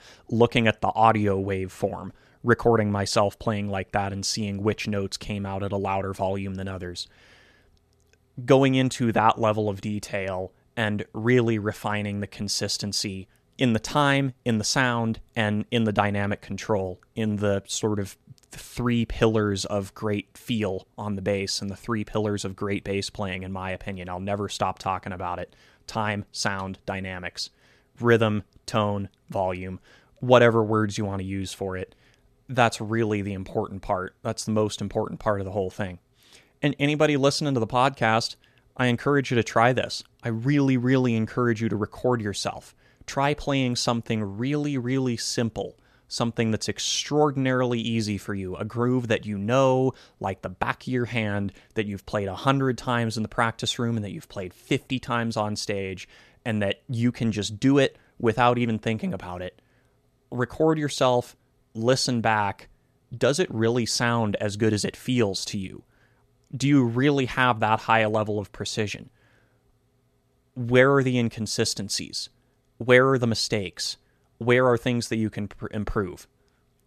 looking at the audio waveform, recording myself playing like that and seeing which notes came out at a louder volume than others. Going into that level of detail and really refining the consistency in the time, in the sound, and in the dynamic control, in the sort of three pillars of great feel on the bass and the three pillars of great bass playing, in my opinion. I'll never stop talking about it time, sound, dynamics, rhythm, tone, volume, whatever words you want to use for it. That's really the important part. That's the most important part of the whole thing. And anybody listening to the podcast, I encourage you to try this. I really, really encourage you to record yourself. Try playing something really, really simple, something that's extraordinarily easy for you, a groove that you know, like the back of your hand, that you've played 100 times in the practice room and that you've played 50 times on stage, and that you can just do it without even thinking about it. Record yourself, listen back. Does it really sound as good as it feels to you? Do you really have that high a level of precision? Where are the inconsistencies? Where are the mistakes? Where are things that you can pr- improve?